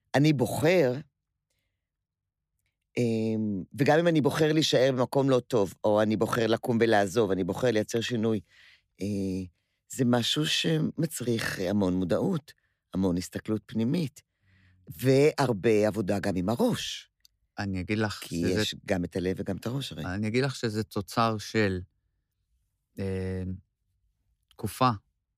אני בוחר, וגם אם אני בוחר להישאר במקום לא טוב, או אני בוחר לקום ולעזוב, אני בוחר לייצר שינוי, זה משהו שמצריך המון מודעות, המון הסתכלות פנימית, והרבה עבודה גם עם הראש. אני אגיד לך כי שזה... כי יש גם את הלב וגם את הראש, הרי. אני אגיד לך שזה תוצר של